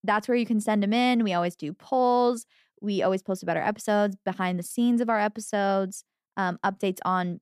that's where you can send them in we always do polls we always post about our episodes behind the scenes of our episodes um, updates on